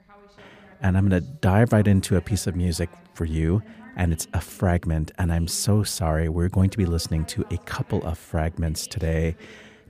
And I'm going to dive right into a piece of music for you, and it's a fragment. And I'm so sorry, we're going to be listening to a couple of fragments today